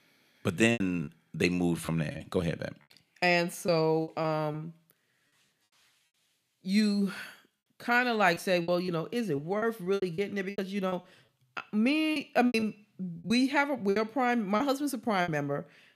But then they moved from there. Go ahead, Ben. And so um you kind of like say well you know is it worth really getting it? because you know me i mean we have a we're a prime my husband's a prime member